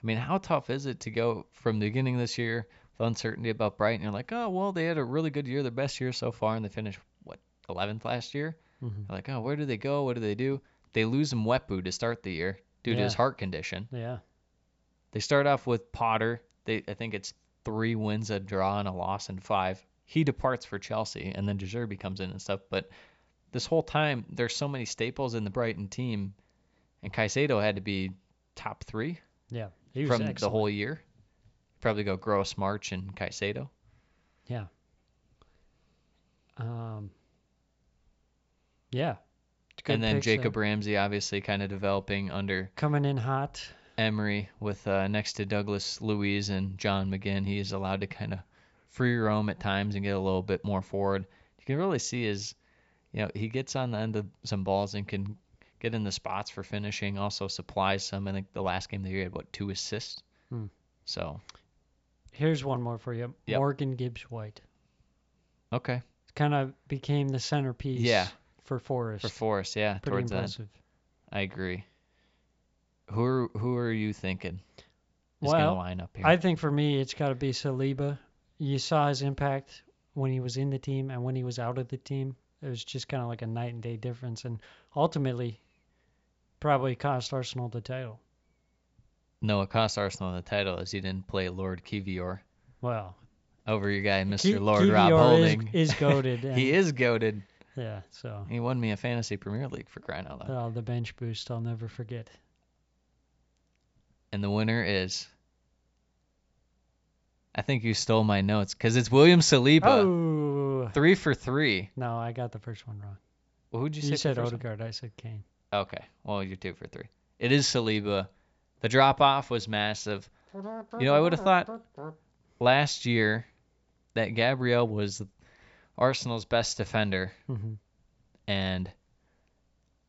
mean, how tough is it to go from the beginning of this year with uncertainty about Brighton? You're like, oh, well, they had a really good year, their best year so far, and they finished, what, 11th last year? Mm-hmm. Like, oh, where do they go? What do they do? They lose him Wepu to start the year. Due yeah. to his heart condition, yeah, they start off with Potter. They, I think it's three wins, a draw, and a loss and five. He departs for Chelsea, and then Dejerby comes in and stuff. But this whole time, there's so many staples in the Brighton team, and Caicedo had to be top three. Yeah, he was from excellent. the whole year, probably go Gross, March, and Caicedo. Yeah. Um. Yeah. Good and then Jacob there. Ramsey obviously kind of developing under. Coming in hot. Emery with uh, next to Douglas Louise and John McGinn. He's allowed to kind of free roam at times and get a little bit more forward. You can really see his, you know, he gets on the end of some balls and can get in the spots for finishing. Also supplies some. I think the last game that he had, what, two assists? Hmm. So. Here's one more for you. Yep. Morgan Gibbs White. Okay. Kind of became the centerpiece. Yeah. For Forrest. For Forrest, yeah. Pretty towards impressive. that. I agree. Who are, who are you thinking is well, going to line up here? I think for me, it's got to be Saliba. You saw his impact when he was in the team and when he was out of the team. It was just kind of like a night and day difference. And ultimately, probably cost Arsenal the title. No, it cost Arsenal the title as he didn't play Lord Kivior. Well, over your guy, Mr. K- Lord Kivior Rob Kivior Holding. is, is goaded. And- he is goaded. Yeah, so he won me a fantasy Premier League for crying out loud! Oh, the bench boost I'll never forget. And the winner is—I think you stole my notes because it's William Saliba, oh. three for three. No, I got the first one wrong. Well, Who would you say? You said first Odegaard. One? I said Kane. Okay, well you're two for three. It is Saliba. The drop off was massive. You know, I would have thought last year that Gabriel was. The Arsenal's best defender. Mm-hmm. And